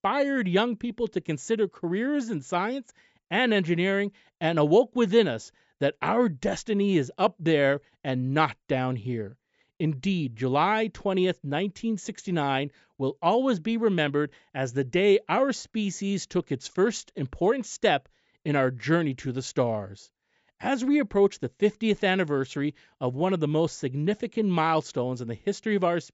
young people to consider careers in science and engineering and awoke within us that our destiny is up there and not down here indeed july 20th 1969 will always be remembered as the day our species took its first important step in our journey to the stars as we approach the 50th anniversary of one of the most significant milestones in the history of our